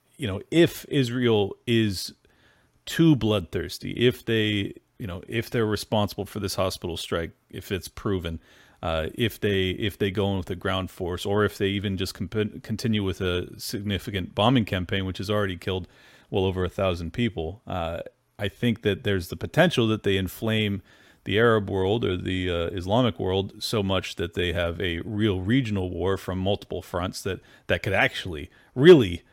you know, if Israel is too bloodthirsty, if they, you know, if they're responsible for this hospital strike, if it's proven, uh, if they, if they go in with a ground force, or if they even just comp- continue with a significant bombing campaign, which has already killed well over a thousand people, uh, I think that there's the potential that they inflame. The Arab world or the uh, Islamic world so much that they have a real regional war from multiple fronts that that could actually really